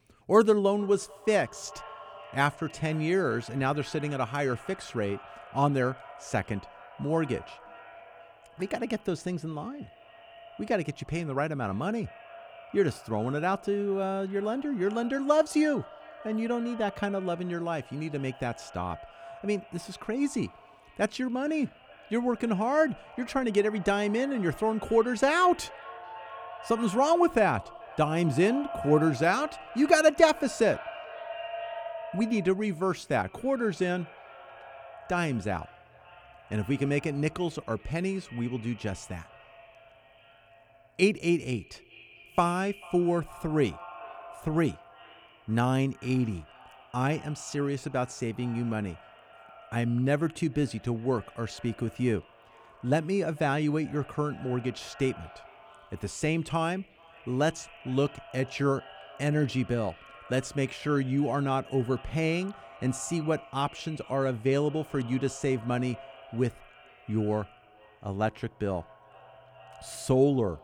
or their loan was fixed after ten years and now they're sitting at a higher fixed rate on their second mortgage. We got to get those things in line. We got to get you paying the right amount of money. You're just throwing it out to uh, your lender. Your lender loves you, and you don't need that kind of love in your life. You need to make that stop. I mean, this is crazy. That's your money. You're working hard. You're trying to get every dime in, and you're throwing quarters out. Something's wrong with that. Dimes in, quarters out. You got a deficit. We need to reverse that. Quarters in, dimes out. And if we can make it nickels or pennies, we will do just that. 888 five four three three nine eighty i am serious about saving you money i am never too busy to work or speak with you let me evaluate your current mortgage statement at the same time let's look at your energy bill let's make sure you are not overpaying and see what options are available for you to save money with your electric bill solar